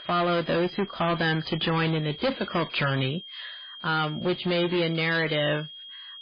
follow those who call them to join in a difficult journey, um, which may be a narrative